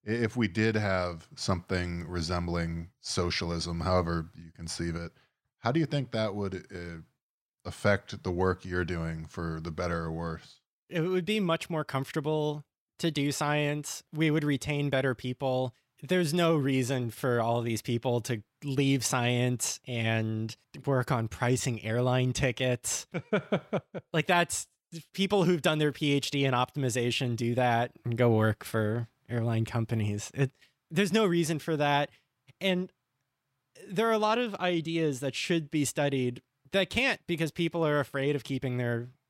if we did have something resembling socialism, however you conceive it, how do you think that would affect the work you're doing for the better or worse? It would be much more comfortable to do science. We would retain better people. There's no reason for all these people to leave science and work on pricing airline tickets. like, that's people who've done their PhD in optimization do that and go work for. Airline companies. It, there's no reason for that. And there are a lot of ideas that should be studied that can't because people are afraid of keeping their